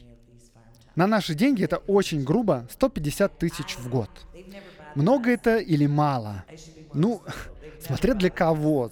На наши деньги это очень грубо 150 тысяч в год. Много это или мало? Ну, смотря для кого,